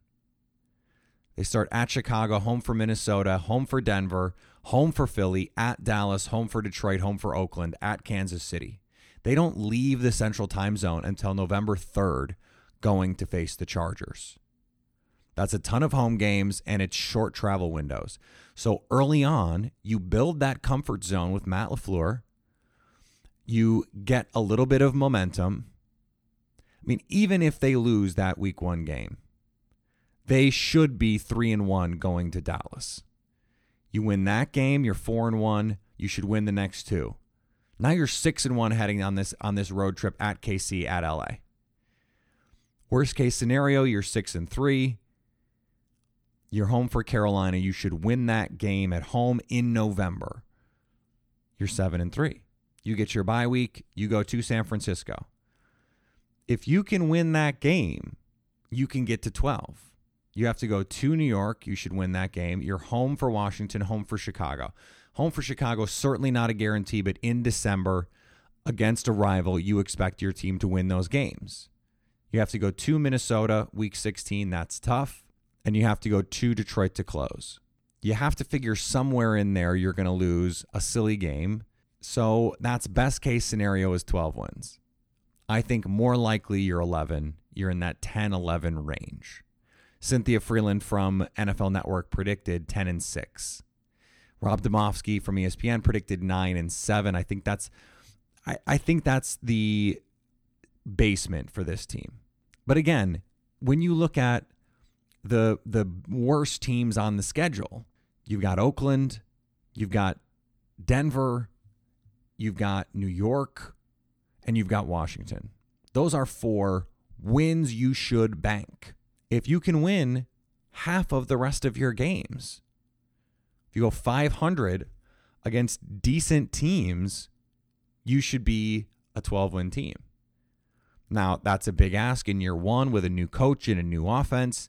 They start at Chicago, home for Minnesota, home for Denver, home for Philly, at Dallas, home for Detroit, home for Oakland, at Kansas City. They don't leave the central time zone until November 3rd, going to face the Chargers. That's a ton of home games and it's short travel windows. So early on, you build that comfort zone with Matt LaFleur. You get a little bit of momentum. I mean, even if they lose that week one game, they should be three and one going to Dallas. You win that game, you're four and one. You should win the next two. Now you're six and one heading on this on this road trip at KC at LA. Worst case scenario, you're six and three you're home for carolina you should win that game at home in november you're seven and three you get your bye week you go to san francisco if you can win that game you can get to 12 you have to go to new york you should win that game you're home for washington home for chicago home for chicago is certainly not a guarantee but in december against a rival you expect your team to win those games you have to go to minnesota week 16 that's tough and you have to go to detroit to close you have to figure somewhere in there you're going to lose a silly game so that's best case scenario is 12 wins i think more likely you're 11 you're in that 10-11 range cynthia freeland from nfl network predicted 10 and 6 rob Domofsky from espn predicted 9 and 7 i think that's i, I think that's the basement for this team but again when you look at the the worst teams on the schedule. You've got Oakland, you've got Denver, you've got New York, and you've got Washington. Those are four wins you should bank. If you can win half of the rest of your games, if you go 500 against decent teams, you should be a 12-win team. Now, that's a big ask in year 1 with a new coach and a new offense.